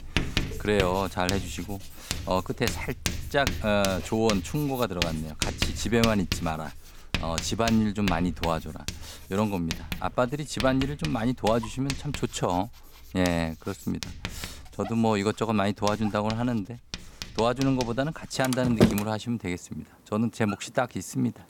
그래요 잘 해주시고 어 끝에 살짝 어 조언 충고가 들어갔네요 같이 집에만 있지 마라 어, 집안일 좀 많이 도와줘라. 이런 겁니다. 아빠들이 집안일을 좀 많이 도와주시면 참 좋죠. 예, 그렇습니다. 저도 뭐 이것저것 많이 도와준다고는 하는데 도와주는 것보다는 같이 한다는 느낌으로 하시면 되겠습니다. 저는 제 몫이 딱 있습니다.